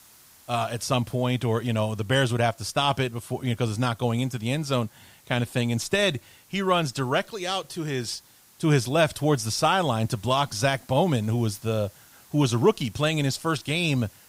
uh, at some point, or you know the Bears would have to stop it before because you know, it's not going into the end zone kind of thing. Instead, he runs directly out to his. To his left, towards the sideline, to block Zach Bowman, who was the who was a rookie playing in his first game